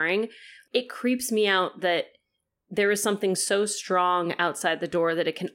It creeps me out that there is something so strong outside the door that it can